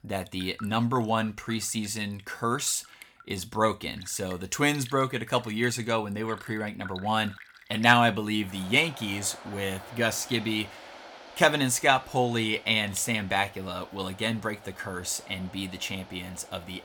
that the number one preseason curse is broken. So the twins broke it a couple years ago when they were pre-ranked number one and now i believe the yankees with gus skibbe kevin and scott Poley, and sam Bakula will again break the curse and be the champions of the